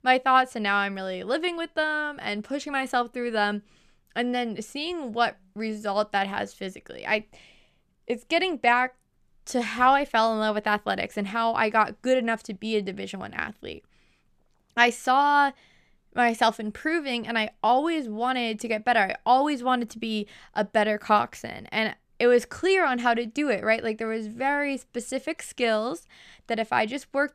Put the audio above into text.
my thoughts and now I'm really living with them and pushing myself through them and then seeing what result that has physically. I it's getting back to how I fell in love with athletics and how I got good enough to be a division one athlete. I saw myself improving and I always wanted to get better. I always wanted to be a better coxswain and it was clear on how to do it right like there was very specific skills that if I just